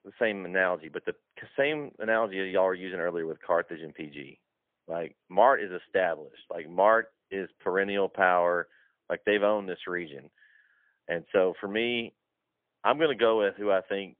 the same analogy but the same analogy as y'all were using earlier with carthage and p g like mart is established like mart is perennial power like they've owned this region and so for me i'm going to go with who i think